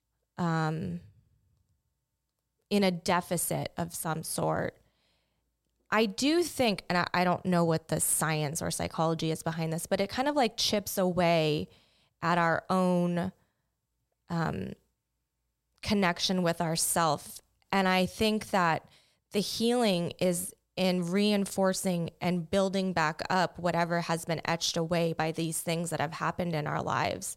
um in a deficit of some sort i do think and I, I don't know what the science or psychology is behind this but it kind of like chips away at our own um connection with ourself and i think that the healing is in reinforcing and building back up whatever has been etched away by these things that have happened in our lives